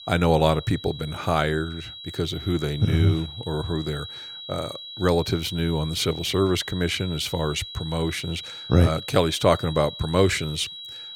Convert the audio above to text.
I know a lot of people have been hired because of who they knew mm. or who their uh, relatives knew on the Civil Service Commission. As far as promotions, right. uh, Kelly's talking about promotions.